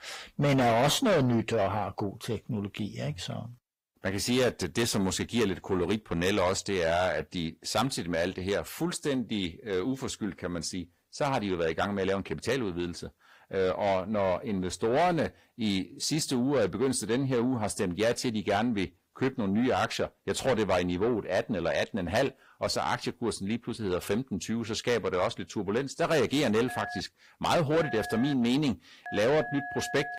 men er også noget nyt og har god teknologi. Ikke? Så... Man kan sige, at det, som måske giver lidt kolorit på Nella også, det er, at de samtidig med alt det her fuldstændig uforskyldt, kan man sige, så har de jo været i gang med at lave en kapitaludvidelse, og når investorerne i sidste uge og i begyndelsen af denne her uge har stemt ja til, at de gerne vil købe nogle nye aktier, jeg tror det var i niveauet 18 eller 18,5, og så aktiekursen lige pludselig hedder 15-20, så skaber det også lidt turbulens. Der reagerer Nell faktisk meget hurtigt efter min mening, laver et nyt prospekt